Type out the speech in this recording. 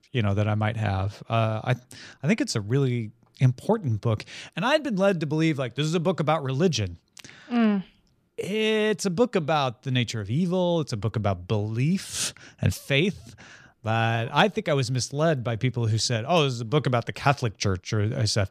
you know that I might have. Uh, I I think it's a really important book, and I'd been led to believe like this is a book about religion. Mm. It's a book about the nature of evil. It's a book about belief and faith. but I think I was misled by people who said, oh, it's a book about the Catholic Church or I stuff